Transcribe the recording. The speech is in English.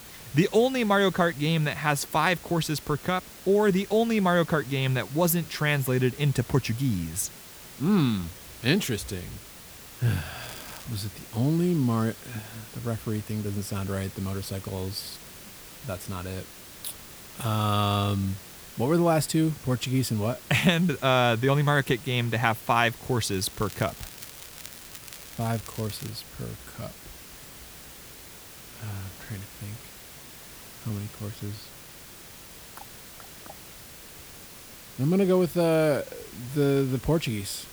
The only Mario Kart game that has five courses per cup? Or the only Mario Kart game that wasn't translated into Portuguese?" Hmm, interesting. was it the only mar the referee thing doesn't sound right the motorcycle's that's not it um what were the last two portuguese and what and uh the only market game to have five courses per cup five courses per cup uh, i'm trying to think how many courses i'm going to go with uh the the portuguese